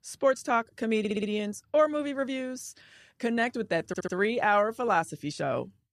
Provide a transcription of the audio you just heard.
Sports talk, comedians, or movie reviews. Connect with that three-hour philosophy show.